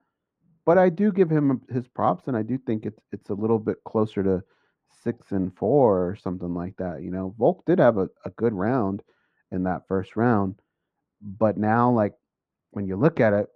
but I do give him his props, and I do think it's it's a little bit closer to six and four or something like that. You know, Volk did have a, a good round in that first round. But now, like when you look at it,